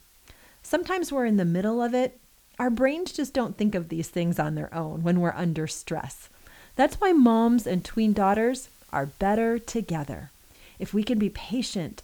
sometimes we're in the middle of it our brains just don't think of these things on their own when we're under stress. That's why moms and tween daughters are better together. If we can be patient